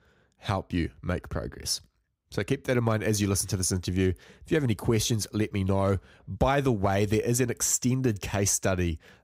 help you make progress. So keep that in mind as you listen to this interview. If you have any questions let me know. By the way, there is an extended case study